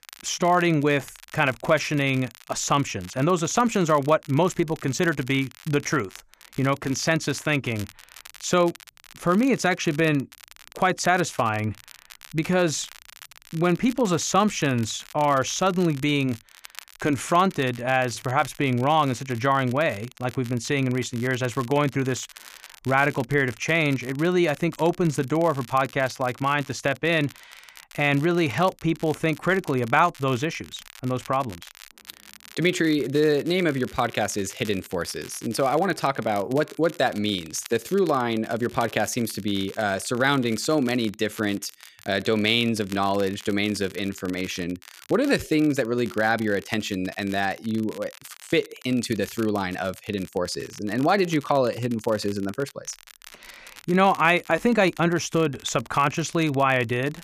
starting with kind of questioning assumptions. And those assumptions are what most people consider to be the truth, you know, consensus thinking. So for me it's actually been quite satisfying because when people's assumptions are suddenly being confronted as perhaps being wrong in such a jarring way, like we've been seeing in recent years, as we're going through this radical period of change, it really, I think, opens the door for podcasts like mine to step in and really help people think critically about those issues and those problems. Dimitri, the name of your podcast is Hidden Forces. And so I want to talk about what, what that means. The through line of your podcast seems to be uh, surrounding so many different uh, domains of knowledge, domains of information. What are the things that really grab your attention and that you fit into the through line of Hidden Forces? And and why did you call it Hidden Forces in the first place? You know, I, I think I understood subconsciously why I did.